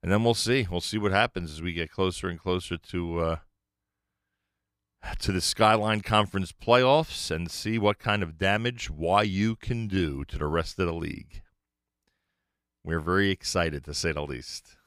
And then we'll see. We'll see what happens as we get closer and closer to uh to the Skyline Conference playoffs and see what kind of damage YU can do to the rest of the league. We're very excited to say the least.